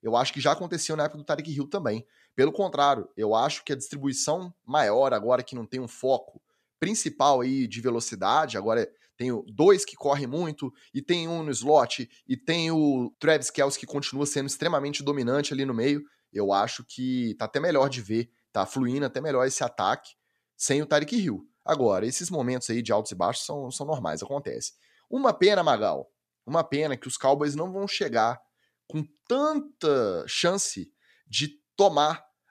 eu acho que já aconteceu na época do Tarek Hill também. Pelo contrário, eu acho que a distribuição maior agora, que não tem um foco principal aí de velocidade, agora tem dois que correm muito, e tem um no slot, e tem o Travis Kelce que continua sendo extremamente dominante ali no meio, eu acho que tá até melhor de ver. Tá fluindo até melhor esse ataque sem o Tarek Hill. Agora, esses momentos aí de altos e baixos são, são normais, acontece. Uma pena, Magal. Uma pena que os Cowboys não vão chegar com tanta chance de tomar